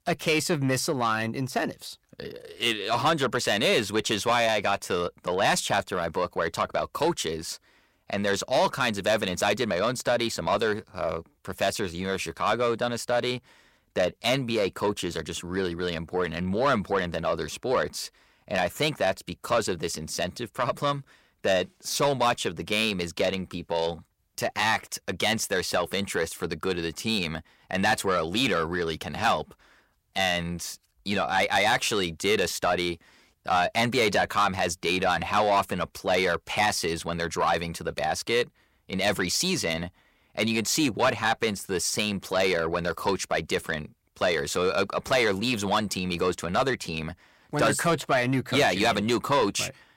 a case of misaligned incentives. It 100% is, which is why I got to the last chapter of my book where I talk about coaches and there's all kinds of evidence i did my own study some other uh, professors at the university of chicago have done a study that nba coaches are just really really important and more important than other sports and i think that's because of this incentive problem that so much of the game is getting people to act against their self-interest for the good of the team and that's where a leader really can help and you know i, I actually did a study uh, NBA.com has data on how often a player passes when they're driving to the basket in every season. And you can see what happens to the same player when they're coached by different players. So a, a player leaves one team, he goes to another team. When does, they're coached by a new coach. Yeah, you, you have a new coach.